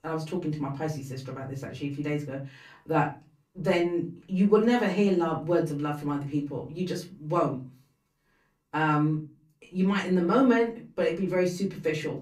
and I was talking to my Pisces sister about this actually a few days ago. That then you will never hear love words of love from other people. You just won't. Um, you might in the moment, but it'd be very superficial.